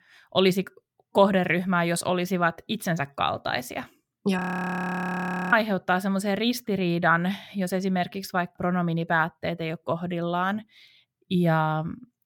olisi kohderyhmää, jos olisivat itsensä kaltaisia aiheuttaa semmoisen ristiriidan, jos esimerkiksi vaikka pronominipäätteet ei ole kohdillaan. Ja